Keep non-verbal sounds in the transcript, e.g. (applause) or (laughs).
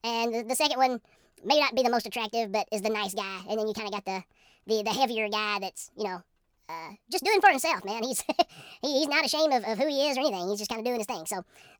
and the, the second one may not be the most attractive but is the nice guy and then you kind of got the, the, the heavier guy that's you know uh, just doing for himself man he's (laughs) he, he's not ashamed of, of who he is or anything he's just kind of doing his thing so